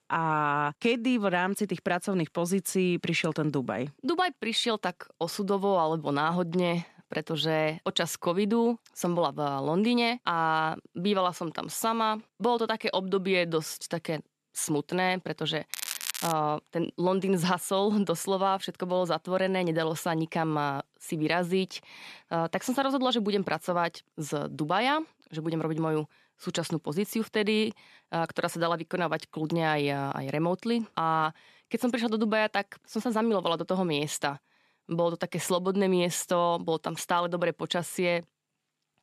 a kedy v rámci tých pracovných pozícií prišiel ten Dubaj? Dubaj prišiel tak osudovo alebo náhodne, pretože počas covidu som bola v Londýne a bývala som tam sama. Bolo to také obdobie dosť také smutné, pretože ten Londýn zhasol doslova, všetko bolo zatvorené, nedalo sa nikam si vyraziť. Tak som sa rozhodla, že budem pracovať z Dubaja, že budem robiť moju súčasnú pozíciu vtedy, ktorá sa dala vykonávať kľudne aj, aj remotely. A keď som prišla do Dubaja, tak som sa zamilovala do toho miesta. Bolo to také slobodné miesto, bolo tam stále dobré počasie,